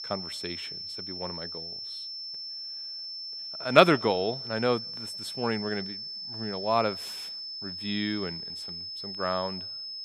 conversations. That'd be one of my goals. Another goal, and I know this, this morning we're going to be doing a lot of review and, and some some ground